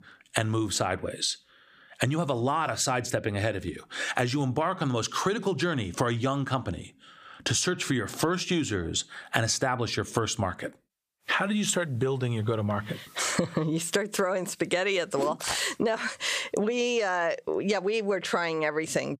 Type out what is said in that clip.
and move sideways. And you have a lot of sidestepping ahead of you as you embark on the most critical journey for a young company to search for your first users and establish your first market how did you start building your go-to-market you start throwing spaghetti at the wall no we uh yeah we were trying everything.